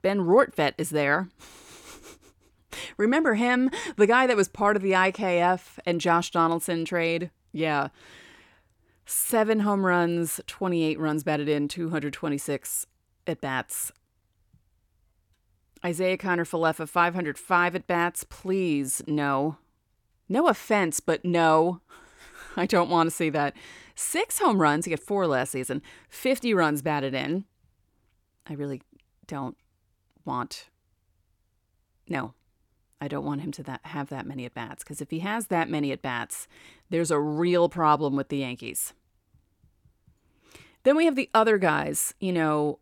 Ben Rortvett is there. Remember him? The guy that was part of the IKF and Josh Donaldson trade? Yeah. Seven home runs, 28 runs batted in, 226 at bats. Isaiah Connor Falefa, 505 at bats. Please, no. No offense, but no. I don't want to see that. Six home runs. He had four last season. 50 runs batted in. I really don't want. No, I don't want him to that, have that many at bats because if he has that many at bats, there's a real problem with the Yankees. Then we have the other guys. You know,